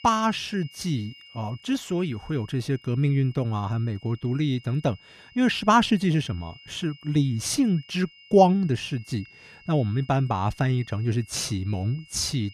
八世纪啊、哦，之所以会有这些革命运动啊，还有美国独立等等，因为十八世纪是什么？是理性之光的世纪。那我们一般把它翻译成就是启蒙、启